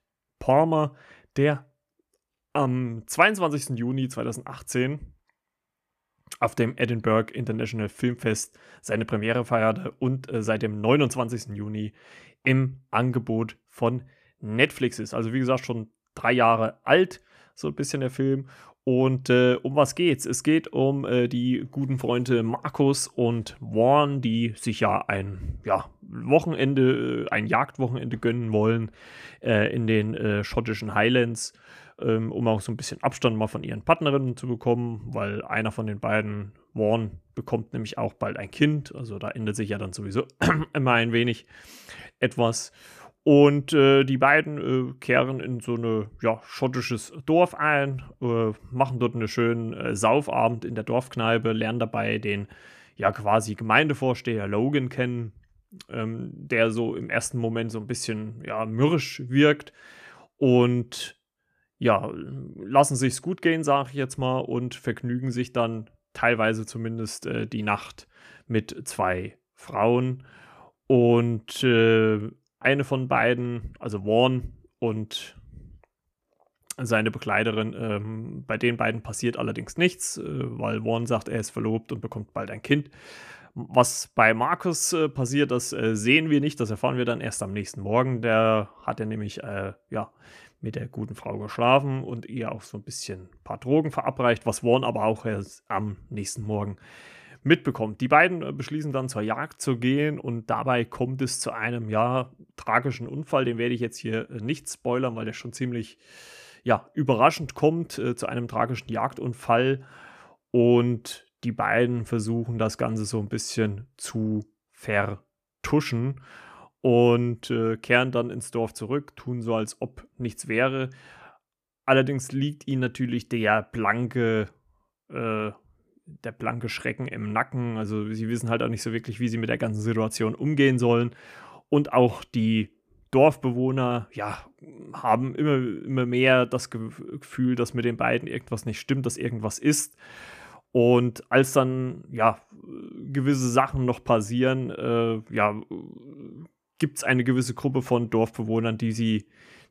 Palmer, der am 22. Juni 2018 auf dem Edinburgh International Filmfest seine Premiere feierte und äh, seit dem 29. Juni im Angebot von Netflix ist. Also wie gesagt, schon drei Jahre alt so ein bisschen der Film. Und äh, um was geht's? Es geht um äh, die guten Freunde Markus und Warren, die sich ja ein ja, Wochenende, äh, ein Jagdwochenende gönnen wollen äh, in den äh, schottischen Highlands, ähm, um auch so ein bisschen Abstand mal von ihren Partnerinnen zu bekommen, weil einer von den beiden, Warren, bekommt nämlich auch bald ein Kind. Also da ändert sich ja dann sowieso immer ein wenig etwas und äh, die beiden äh, kehren in so eine ja schottisches Dorf ein, äh, machen dort einen schönen äh, Saufabend in der Dorfkneipe, lernen dabei den ja quasi Gemeindevorsteher Logan kennen, ähm, der so im ersten Moment so ein bisschen ja mürrisch wirkt und ja, lassen sichs gut gehen, sage ich jetzt mal und vergnügen sich dann teilweise zumindest äh, die Nacht mit zwei Frauen und äh, eine von beiden, also Warn und seine Bekleiderin, bei den beiden passiert allerdings nichts, weil Warn sagt, er ist verlobt und bekommt bald ein Kind. Was bei Markus passiert, das sehen wir nicht, das erfahren wir dann erst am nächsten Morgen. Der hat ja nämlich äh, ja mit der guten Frau geschlafen und ihr auch so ein bisschen ein paar Drogen verabreicht, was Warn aber auch erst am nächsten Morgen mitbekommt. Die beiden beschließen dann zur Jagd zu gehen und dabei kommt es zu einem ja tragischen Unfall, den werde ich jetzt hier nicht spoilern, weil der schon ziemlich ja überraschend kommt äh, zu einem tragischen Jagdunfall und die beiden versuchen das ganze so ein bisschen zu vertuschen und äh, kehren dann ins Dorf zurück, tun so als ob nichts wäre. Allerdings liegt ihnen natürlich der blanke äh, der blanke Schrecken im Nacken, also sie wissen halt auch nicht so wirklich, wie sie mit der ganzen Situation umgehen sollen und auch die Dorfbewohner, ja, haben immer, immer mehr das Gefühl, dass mit den beiden irgendwas nicht stimmt, dass irgendwas ist und als dann ja gewisse Sachen noch passieren, äh, ja, gibt's eine gewisse Gruppe von Dorfbewohnern, die sie